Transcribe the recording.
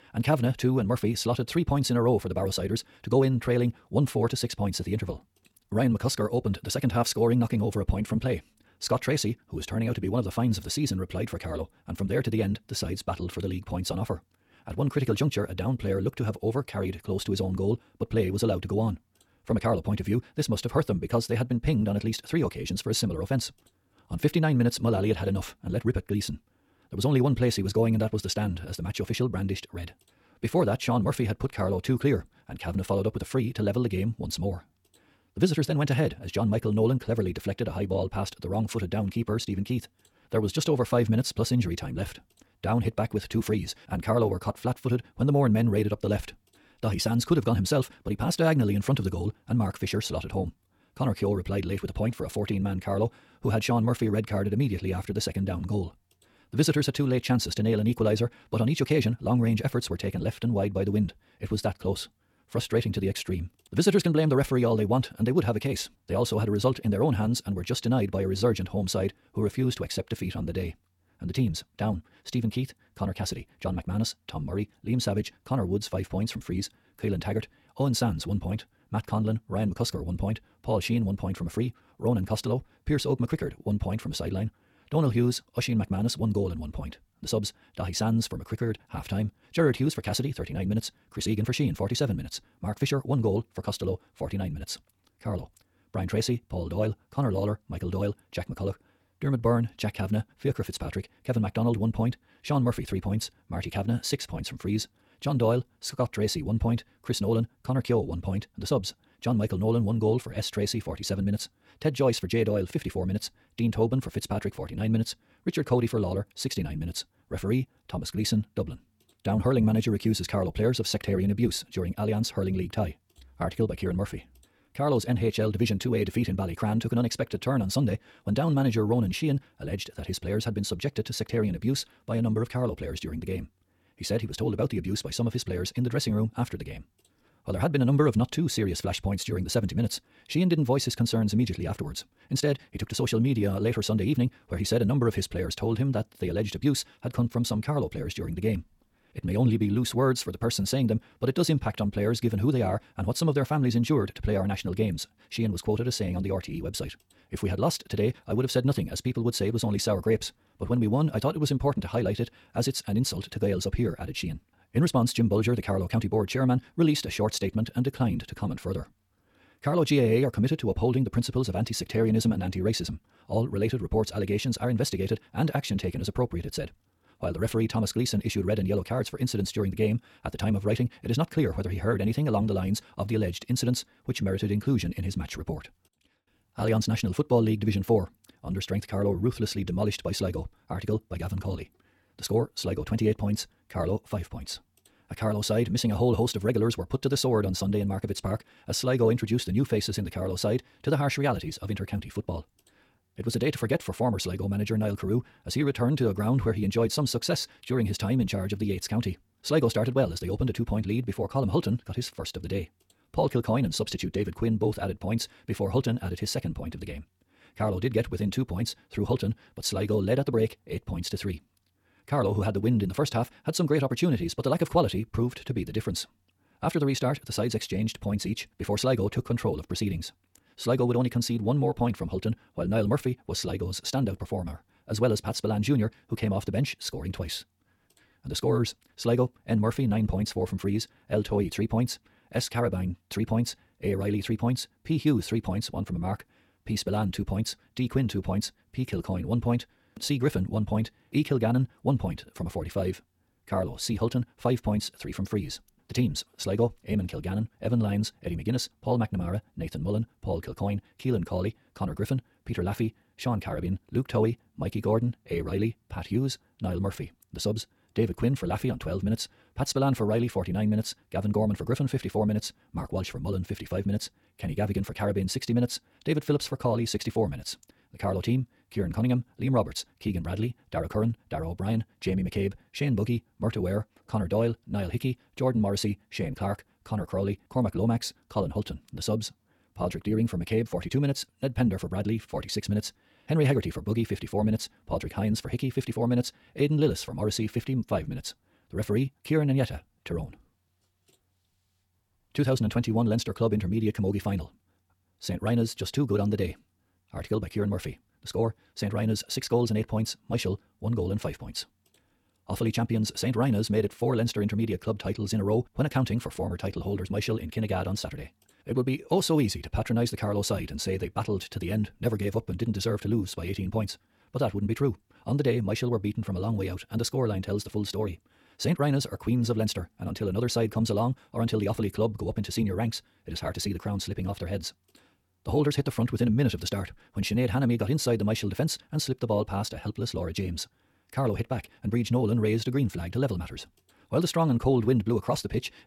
And Kavanagh, too, and Murphy slotted three points in a row for the Barrowsiders to go in trailing one four to six points at the interval. Ryan McCusker opened the second half scoring, knocking over a point from play. Scott Tracy, who was turning out to be one of the fines of the season, replied for Carlo, and from there to the end, the sides battled for the league points on offer. At one critical juncture, a down player looked to have over-carried close to his own goal but play was allowed to go on. From a Carlo point of view, this must have hurt them because they had been pinged on at least three occasions for a similar offence. On 59 minutes, Mullally had had enough and let rip at Gleeson. There was only one place he was going and that was the stand, as the match official brandished red. Before that, Sean Murphy had put Carlo too clear and Kavanagh followed up with a free to level the game once more. The visitors then went ahead as John Michael Nolan cleverly deflected a high ball past the wrong-footed down keeper Stephen Keith. There was just over five minutes plus injury time left. Down hit back with two frees and Carlo were caught flat-footed when the Mourne men raided up the left. Dahi Sands could have gone himself, but he passed diagonally in front of the goal and Mark Fisher slotted home. Conor Keogh replied late with a point for a fourteen-man Carlo. Who had Sean Murphy red carded immediately after the second down goal? The visitors had two late chances to nail an equaliser, but on each occasion, long range efforts were taken left and wide by the wind. It was that close. Frustrating to the extreme. The visitors can blame the referee all they want, and they would have a case. They also had a result in their own hands and were just denied by a resurgent home side who refused to accept defeat on the day. And the teams. Down. Stephen Keith, Connor Cassidy, John McManus, Tom Murray, Liam Savage, Connor Woods, five points from freeze. Caelan Taggart, Owen Sands, one point. Matt Conlon, Ryan McCusker, one point. Paul Sheen, one point from a free. Ronan Costello, Pierce Og McCrickard, one point from a sideline. Donal Hughes, Usheen McManus, one goal and one point. The subs, Dahi Sands for McCrickard, half time. Gerard Hughes for Cassidy 39 minutes, Chris Egan for Sheen 47 minutes, Mark Fisher, one goal for Costello 49 minutes. Carlo. Brian Tracy, Paul Doyle, Connor Lawler, Michael Doyle, Jack McCulloch, Dermot Byrne, Jack Kavna, Fiacra Fitzpatrick, Kevin MacDonald 1 point, Sean Murphy three points, Marty Kavanagh six points from Freeze. John Doyle, Scott Tracy one point, Chris Nolan, Connor Keogh one point and the subs. John Michael Nolan one goal for S. Tracy forty seven minutes. Ted Joyce for Jade Doyle 54 minutes. Dean Tobin for Fitzpatrick 49 minutes. Richard Cody for Lawler 69 minutes. Referee Thomas Gleeson Dublin. Down hurling manager accuses Carlo players of sectarian abuse during Alliance hurling league tie. Article by Kieran Murphy. Carlo's NHL Division 2A defeat in Ballycran took an unexpected turn on Sunday when down manager Ronan Sheehan alleged that his players had been subjected to sectarian abuse by a number of Carlo players during the game. He said he was told about the abuse by some of his players in the dressing room after the game. While there had been a number of not too serious flashpoints during the 70 minutes, Sheehan didn't voice his concerns immediately afterwards. Instead, he took to social media later Sunday evening, where he said a number of his players told him that the alleged abuse had come from some Carlo players during the game. It may only be loose words for the person saying them, but it does impact on players given who they are and what some of their families endured to play our national games, Sheehan was quoted as saying on the RTE website. If we had lost today, I would have said nothing, as people would say it was only sour grapes. But when we won, I thought it was important to highlight it, as it's an insult to Gales up here. Added Sheehan. In response, Jim Bulger, the Carlow County Board chairman, released a short statement and declined to comment further. Carlow GAA are committed to upholding the principles of anti-sectarianism and anti-racism. All related reports, allegations are investigated and action taken as appropriate. It said. While the referee Thomas Gleeson, issued red and yellow cards for incidents during the game, at the time of writing, it is not clear whether he heard anything along the lines of the alleged incidents, which merited inclusion in his match report. Alliance National Football League Division 4 Under strength, Carlo ruthlessly demolished by Sligo. Article by Gavin Cawley. The score Sligo 28 points, Carlo 5 points. A Carlow side missing a whole host of regulars were put to the sword on Sunday in Markovitz Park as Sligo introduced the new faces in the Carlow side to the harsh realities of inter county football. It was a day to forget for former Sligo manager Niall Carew as he returned to a ground where he enjoyed some success during his time in charge of the Yates County. Sligo started well as they opened a two point lead before Colm Hulton got his first of the day. Paul Kilcoyne and substitute David Quinn both added points before Hulton added his second point of the game. Carlo did get within two points through Hulton, but Sligo led at the break eight points to three. Carlo, who had the wind in the first half, had some great opportunities, but the lack of quality proved to be the difference. After the restart, the sides exchanged points each before Sligo took control of proceedings. Sligo would only concede one more point from Hulton, while Niall Murphy was Sligo's standout performer as well as Pat Spillane Jr. who came off the bench scoring twice. And the scorers Sligo, N. Murphy 9 points, 4 from Freeze L. Toye 3 points S. Carabine 3 points A. Riley 3 points P. Hughes 3 points, 1 from a mark P. Spillane 2 points D. Quinn 2 points P. Kilcoyne, one point. C. Griffin, one point. E. Kilgannon, one point from a 45. Carlo C. Hulton, five points, three from freeze. The teams Sligo, Eamon Kilgannon, Evan Lyons, Eddie McGuinness, Paul McNamara, Nathan Mullen, Paul Kilcoyne, Keelan Cawley, Connor Griffin, Peter Laffey, Sean Carabin, Luke Towey, Mikey Gordon, A. Riley, Pat Hughes, Niall Murphy. The subs David Quinn for Laffey on 12 minutes, Pat Spillan for Riley 49 minutes, Gavin Gorman for Griffin 54 minutes, Mark Walsh for Mullen 55 minutes, Kenny Gavigan for Carabin 60 minutes, David Phillips for Cawley 64 minutes. The Carlo team Kieran Cunningham, Liam Roberts, Keegan Bradley, Dara Curran, Dara O'Brien, Jamie McCabe, Shane Buggy, Myrta Ware, Connor Doyle, Niall Hickey. Jordan Morrissey, Shane Clark, Connor Crowley, Cormac Lomax, Colin Hulton, the subs. Padraig Deering for McCabe, 42 minutes. Ned Pender for Bradley, 46 minutes. Henry Hegarty for Boogie, 54 minutes. Padraig Hines for Hickey, 54 minutes. Aidan Lillis for Morrissey, 55 minutes. The referee, Kieran anietta Tyrone. 2021 Leinster Club Intermediate Camogie Final. St Rhinos just too good on the day. Article by Kieran Murphy. The score St Rhinos six goals and eight points, Michel one goal and five points. Offaly champions St Rhinos made it four Leinster Intermediate Club titles in a row when accounting for former title holders Michel in Kinnegad on Saturday. It would be oh so easy to patronise the Carlow side and say they battled to the end, never gave up, and didn't deserve to lose by 18 points. But that wouldn't be true. On the day, Michel were beaten from a long way out, and the score line tells the full story. St. Rhinas are queens of Leinster, and until another side comes along, or until the Offaly club go up into senior ranks, it is hard to see the crown slipping off their heads. The holders hit the front within a minute of the start, when Sinead Hanamy got inside the Michel defence and slipped the ball past a helpless Laura James. Carlo hit back, and Breach Nolan raised a green flag to level matters. While the strong and cold wind blew across the pitch,